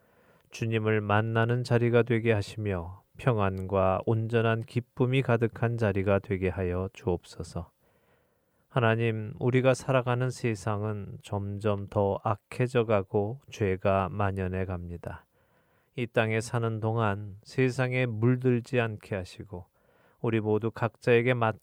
주님을 만나는 자리가 되게 하시며 평안과 온전한 기쁨이 가득한 자리가 되게 하여 주옵소서. 하나님, 우리가 살아가는 세상은 점점 더 악해져 가고 죄가 만연해 갑니다. 이 땅에 사는 동안 세상에 물들지 않게 하시고 우리 모두 각자에게